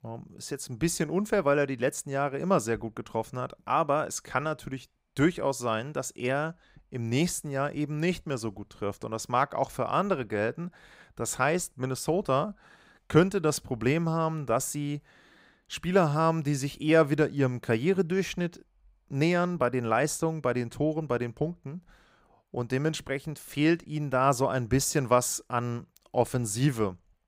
Um, ist jetzt ein bisschen unfair, weil er die letzten Jahre immer sehr gut getroffen hat. Aber es kann natürlich durchaus sein, dass er im nächsten Jahr eben nicht mehr so gut trifft. Und das mag auch für andere gelten. Das heißt, Minnesota könnte das Problem haben, dass sie Spieler haben, die sich eher wieder ihrem Karrieredurchschnitt nähern bei den Leistungen, bei den Toren, bei den Punkten. Und dementsprechend fehlt ihnen da so ein bisschen was an Offensive.